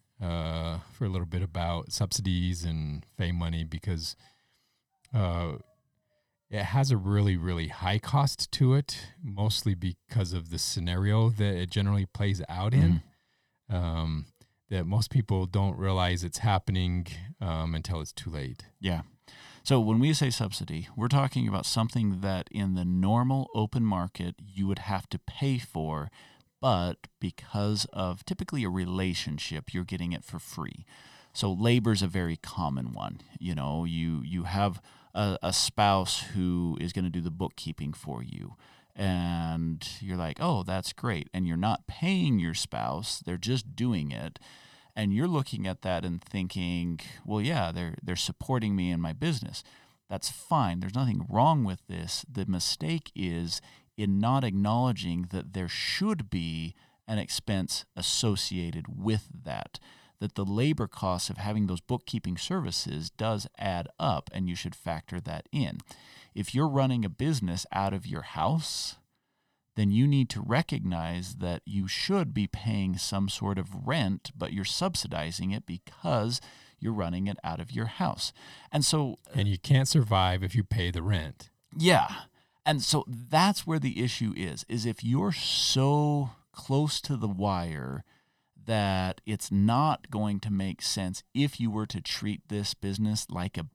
uh for a little bit about subsidies and fame money because uh it has a really, really high cost to it, mostly because of the scenario that it generally plays out mm-hmm. in. Um that most people don't realize it's happening um, until it's too late. Yeah. So when we say subsidy, we're talking about something that in the normal open market you would have to pay for but because of typically a relationship you're getting it for free so labor is a very common one you know you you have a, a spouse who is going to do the bookkeeping for you and you're like oh that's great and you're not paying your spouse they're just doing it and you're looking at that and thinking well yeah they're they're supporting me in my business that's fine there's nothing wrong with this the mistake is in not acknowledging that there should be an expense associated with that that the labor costs of having those bookkeeping services does add up and you should factor that in if you're running a business out of your house then you need to recognize that you should be paying some sort of rent but you're subsidizing it because you're running it out of your house and so and you can't survive if you pay the rent yeah and so that's where the issue is, is if you're so close to the wire that it's not going to make sense if you were to treat this business like a